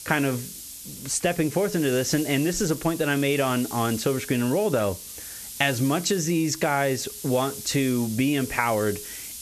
kind of stepping forth into this, and, and this is a point that I made on, on Silver Screen and Roll. Though, as much as these guys want to be empowered